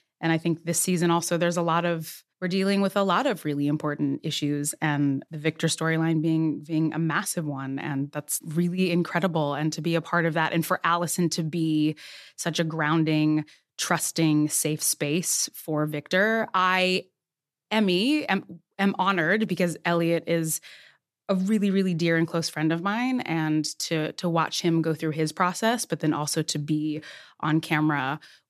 and I think this season also there's a lot of we're dealing with a lot of really important issues and the Victor storyline being being a massive one and that's really incredible and to be a part of that and for Allison to be such a grounding trusting safe space for Victor I Emmy, I'm, I'm honored because Elliot is a really, really dear and close friend of mine, and to to watch him go through his process, but then also to be on camera